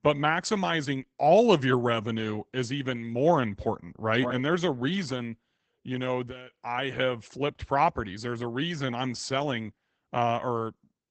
but maximizing all of your revenue is even more important, right? right. And there's a reason. You know that I have flipped properties. There's a reason I'm selling, uh, or